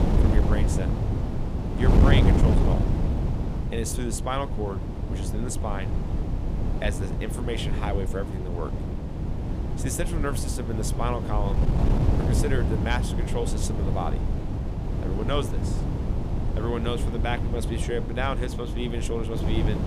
from your brain stem. Your brain controls it all and it's through the spinal cord which is in the spine, as the information highway for everything to work. See the central nervous system and the spinal column are considered the master control system of the body. Everyone knows this. Everyone knows from the back we must be straight up and down, hips must be even, shoulders must be even.